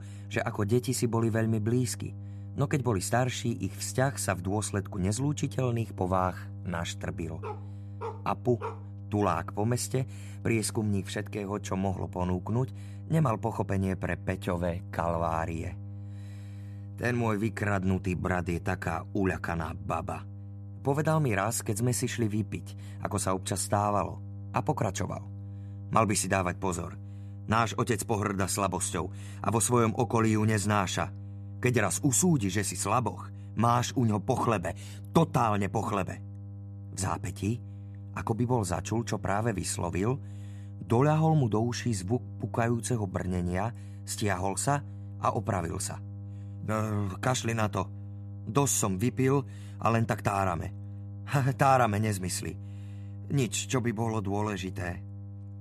že ako deti si boli veľmi blízky, no keď boli starší, ich vzťah sa v dôsledku nezlúčiteľných povách naštrbil. Apu, tulák po meste, prieskumník všetkého, čo mohlo ponúknuť, nemal pochopenie pre peťové kalvárie. Ten môj vykradnutý brat je taká uľakaná baba. Povedal mi raz, keď sme si šli vypiť, ako sa občas stávalo, a pokračoval. Mal by si dávať pozor. Náš otec pohrda slabosťou a vo svojom okolí ju neznáša. Keď raz usúdi, že si slaboch, máš u ňo pochlebe, totálne pochlebe. V zápetí, ako by bol začul, čo práve vyslovil, doľahol mu do uší zvuk pukajúceho brnenia, stiahol sa a opravil sa. Uh, kašli na to. Dos som vypil a len tak tárame. Tárame, tárame nezmysly. Nič, čo by bolo dôležité.